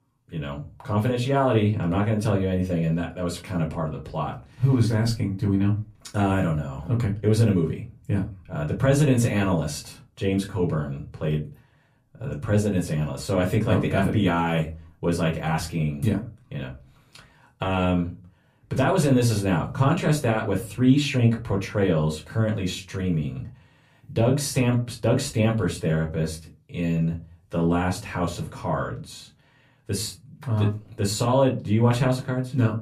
you know, confidentiality. I'm not going to tell you anything. And that, that was kind of part of the plot. Who was asking, do we know? Uh, I don't know. Okay. It was in a movie. Yeah. Uh, the president's analyst, James Coburn played uh, the president's analyst. So I think like oh, the FBI it. was like asking, Yeah. you know, um, but that was in, this is now contrast that with three shrink portrayals currently streaming Doug stamps, Doug Stamper's therapist in the last house of cards. This uh-huh. The, the solid do you watch House of Cards no